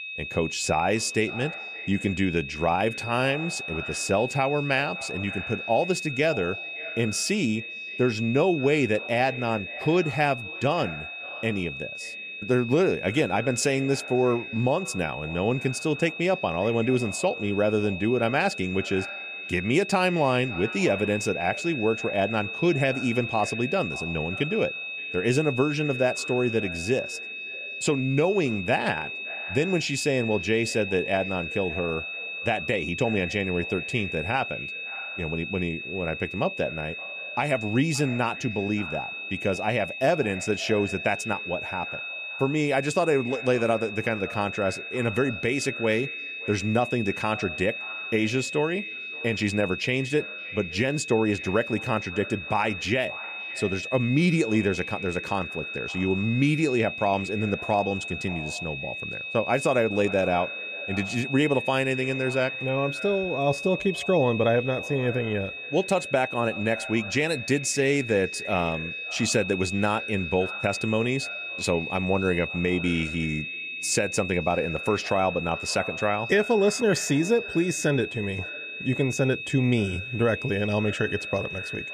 and Coach size statement. You can do the drive times with the cell tower maps and you can put all this together and see there's no way that Adnan could have done any of this. They're literally Again, I've been saying this for months now and no one can still take me up on it. All they want to do is insult me rather than do what I'm asking, which is give me a timeline with the evidence that actually works where Adnan could have even possibly done this and no one can do it. There isn't a version of that story that exists. So knowing that, then when she's saying, well, Jay said that Adnan killed her that day. He told me on January 13th it happened, you know, when he, when he, when I picked him up that night, I have reason not to believe that because I have evidence that shows that that's not what happened. For me, I just thought I would lay that out, the, the kind of the contrast in a very basic way. There's nothing to contradict Asia's story and she's never changed it, but Jen's story is directly contradicted by Jay. So there's immediately there's a there's a conflict there. So you immediately have problems and then the problems continue to snowball from there. So I just thought I would lay that out. And did you be able to find anything in there, Zach? No, I'm still I'll still keep scrolling, but I have not seen anything yet. We'll touch back on it next week. Janet did say that um, she said that was not in both testimonies. So I'm wondering if maybe he said something about it in the first trial, but not the second trial. If a listener sees it, please send it to me. You can send it to me directly and I'll make sure it gets brought up next week.